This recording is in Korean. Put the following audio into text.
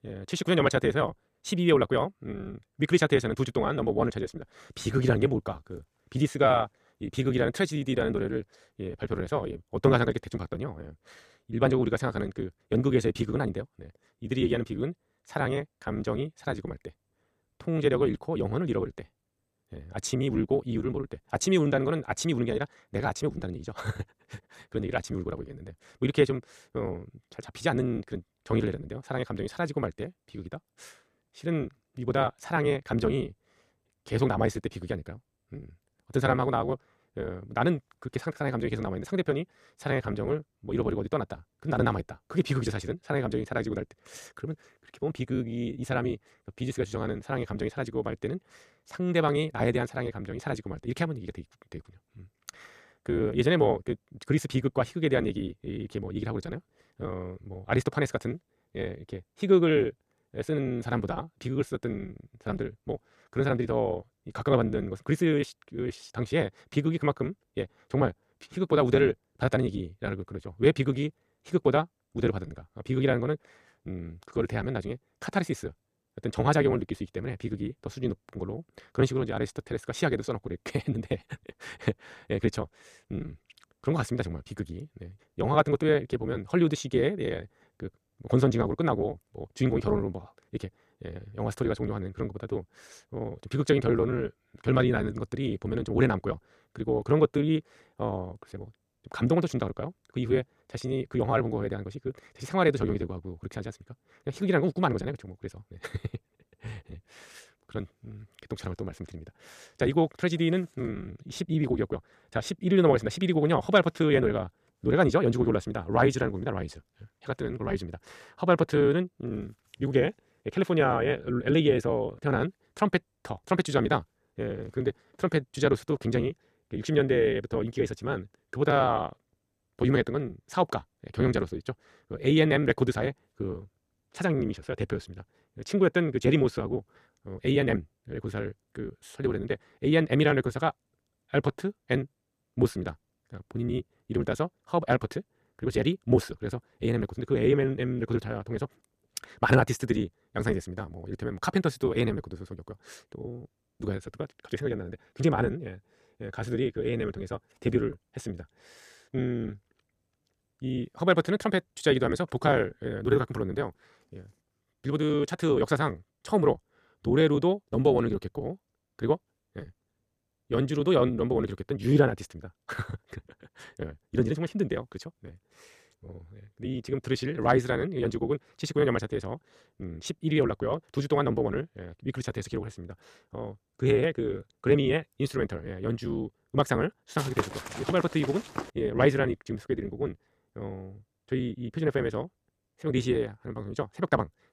예, 79년 연말 차트에서요 12위에 올랐고요. 음, 위클리 차트에서는 두주 동안 넘버 원을 차지했습니다. 비극이라는 게 뭘까? 그 비디스가 이 비극이라는 트레지디라는 노래를 예, 발표를 해서 예, 어떤 가상가 이렇게 대충 봤더니요. 예, 일반적으로 우리가 생각하는 그 연극에서의 비극은 아닌데요. 네. 이들이 얘기하는 비극은 사랑의 감정이 사라지고 말 때, 통제력을 잃고 영혼을 잃어버릴 때. 예, 아침이 울고 이유를 모를 때. 아침이 우는다는 거는 아침이 우는 게 아니라 내가 아침에 운다는 얘기죠. 그런 얘기를 아침이 울고라고 얘기했는데. 뭐 이렇게 좀, 어, 잘 잡히지 않는 그런 정의를 내렸는데요. 사랑의 감정이 사라지고 말때 비극이다. 실은 이보다 사랑의 감정이 계속 남아있을 때 비극이 아닐까요? 음, 어떤 사람하고 나하고 어~ 나는 그렇게 사, 사랑의 감정이 계속 남아있는데 상대편이 사랑의 감정을 뭐 잃어버리고 어디 떠났다 그 나는 남아있다 그게 비극이죠 사실은 사랑의 감정이 사라지고 날때 그러면 그렇게 보면 비극이 이 사람이 비즈스가 주장하는 사랑의 감정이 사라지고 말 때는 상대방이 나에 대한 사랑의 감정이 사라지고 말때 이렇게 하면 얘기가 되겠 되군요 음~ 그~ 예전에 뭐~ 그~ 그리스 비극과 희극에 대한 얘기 이게뭐 얘기를 하고 그러잖아요 어, 뭐 아리스토파네스 같은 예, 이렇게 희극을 쓰는 사람보다 비극을 썼던 사람들 뭐 그런 사람들이 더이 각광을 받는 것은 그리스 그 당시에 비극이 그만큼 예, 정말 비, 희극보다 우대를 받았다는 얘기라는 그 그러죠. 왜 비극이 희극보다 무대를 받았는가 비극이라는 거는 음, 그거를 대하면 나중에 카타르시스 어떤 정화 작용을 느낄 수 있기 때문에 비극이 더 수준이 높은 걸로 그런 식으로 이제 아레스토테레스가시야에도 써놓고 이렇게 했는데 예 그렇죠 음 그런 것 같습니다 정말 비극이 네 예, 영화 같은 것도 이렇게 보면 헐리우드 시기에 예, 그 권선징악으로 끝나고 뭐 주인공이 결혼으로 뭐 이렇게 예, 영화 스토리가 종료하는 그런 것보다도 어좀 비극적인 결론을 결말이 나는 것들이 보면은 좀 오래 남고요 그리고 그런 것들이 어 글쎄 뭐좀 감동을 더 준다 그럴까요 그 이후에 자신이 그 영화를 본 것에 대한 것이 그 다시 생활에도 적용이 되고 하고 그렇게 하지 않습니까? 그냥 희극이라는 건 웃고 마는 거잖아요, 그렇뭐 그래서. 네. 그런 음, 개똥처럼을 또 말씀을 드립니다. 자, 이곡 트레지디는 음, 12위 곡이었고요. 자, 11위로 넘어가겠습니다. 11위 곡은요, 허벌퍼트의 노래가 노래가아니죠 연주곡이 올랐습니다. 라이즈라는 곡입니다. 라이즈. 해가 뜨는 곳 라이즈입니다. 허벌퍼트는 음, 미국의 캘리포니아의 LA에서 태어난 트럼펫터, 트럼펫 터 트럼펫 주자입니다. 예, 그런데 트럼펫 주자로서도 굉장히 60년대부터 인기가 있었지만 그보다 더 유명했던 건 사업가, 경영자로서 있죠. ANM 레코드사의 그 사장님이셨어요, 대표였습니다. 친구였던 그 제리 모스하고 ANM 레코드사를 그 설립을 했는데 ANM이라는 레코드사가 알퍼트 앤 모스입니다. 본인이 이름을 따서 허브 엘포트 그리고 제리 모스 그래서 ANM 레코드인데 그 ANM 레코드를 통해서 많은 아티스트들이 양산이 됐습니다. 뭐 이렇게 면뭐 카펜터스도 ANM 레코드 소속이었고요 또 누가 했었을까 갑자기 생각이 안 나는데 굉장히 많은 예예 가수들이 그 ANM을 통해서 데뷔를 했습니다. 음... 이 허브 버트는 트럼펫 주자이기도 하면서 보컬 예, 노래도 가끔 불렀는데요. 예, 빌보드 차트 역사상 처음으로 노래로도 넘버원을 기록했고, 그리고 예, 연주로도 넘버원을 기록했던 유일한 아티스트입니다. 예, 이런 일은 정말 힘든데요. 그렇죠? 네 어, 예. 근데 이 지금 들으실 'Rise'라는 이 연주곡은 79년 연말 차트에서 음 11위에 올랐고요. 두주 동안 넘버 원을 예, 위클리 차트에서 기록을 했습니다. 어, 그해에그 그래미의 인스트루멘털 예, 연주 음악상을 수상하기도 했었고요. 허벌버트 이곡은 예, 'Rise'라는 이 지금 소개해드린는 곡은 어, 저희 이 표준 FM에서 새벽 4시에 하는 방송이죠. 새벽다방.